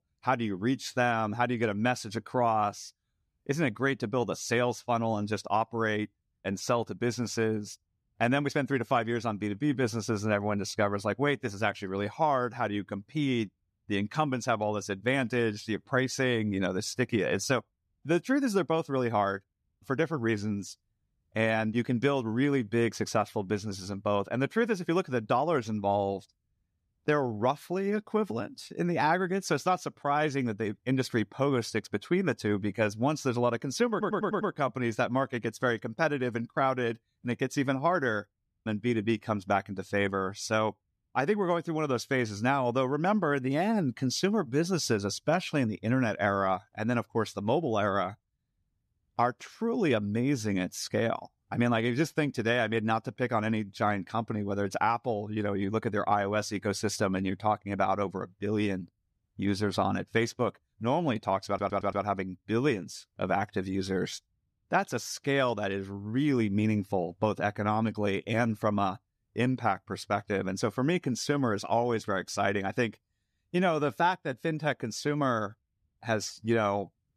How do you reach them? How do you get a message across? Isn't it great to build a sales funnel and just operate and sell to businesses? And then we spend three to five years on B2B businesses and everyone discovers like, wait, this is actually really hard. How do you compete? The incumbents have all this advantage. The pricing, you know, the sticky is so the truth is they're both really hard for different reasons. And you can build really big, successful businesses in both. And the truth is, if you look at the dollars involved, they're roughly equivalent in the aggregate. So it's not surprising that the industry pogo sticks between the two because once there's a lot of consumer companies, that market gets very competitive and crowded and it gets even harder. And B2B comes back into favor. So I think we're going through one of those phases now. Although, remember, in the end, consumer businesses, especially in the internet era, and then, of course, the mobile era, are truly amazing at scale. I mean, like, if you just think today, I mean, not to pick on any giant company, whether it's Apple, you know, you look at their iOS ecosystem and you're talking about over a billion users on it. Facebook normally talks about having billions of active users. That's a scale that is really meaningful, both economically and from an impact perspective. And so for me, consumer is always very exciting. I think, you know, the fact that FinTech consumer has, you know,